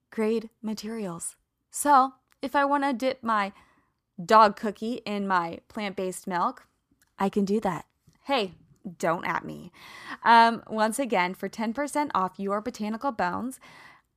materials. So, if I want to dip my dog cookie in my plant-based milk, I can do that. Hey, don't at me. Um, once again, for ten percent off your botanical bones,